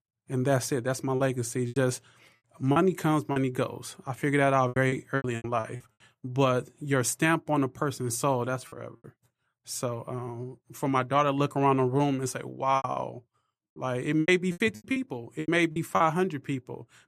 And that's it. That's my legacy. It's just money comes, money goes. I figured that out very early in life. But your stamp on a person's soul—that's forever. So um, for my daughter, to look around the room and say, "Wow." Like it may be fifty people, it may be five hundred people,